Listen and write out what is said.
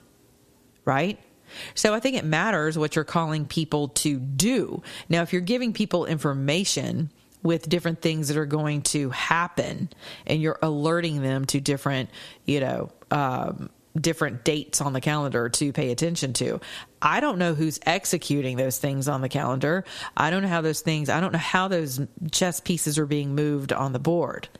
right? So I think it matters what you're calling people to do now. If you're giving people information with different things that are going to happen, and you're alerting them to different, you know, uh, different dates on the calendar to pay attention to, I don't know who's executing those things on the calendar. I don't know how those things. I don't know how those chess pieces are being moved on the board.